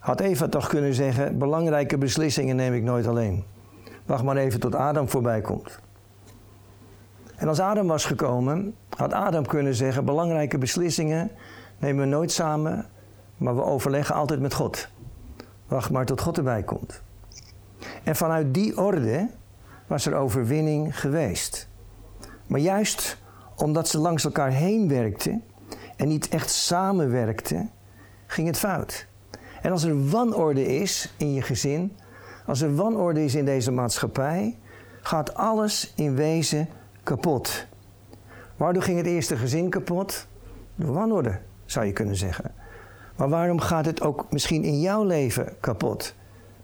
had Eva toch kunnen zeggen, belangrijke beslissingen neem ik nooit alleen. Wacht maar even tot Adam voorbij komt. En als Adam was gekomen, had Adam kunnen zeggen: belangrijke beslissingen nemen we nooit samen, maar we overleggen altijd met God. Wacht maar tot God erbij komt. En vanuit die orde was er overwinning geweest. Maar juist omdat ze langs elkaar heen werkten en niet echt samenwerkten, ging het fout. En als er wanorde is in je gezin, als er wanorde is in deze maatschappij, gaat alles in wezen kapot. Waardoor ging het eerste gezin kapot? Door wanorde, zou je kunnen zeggen. Maar waarom gaat het ook misschien in jouw leven kapot?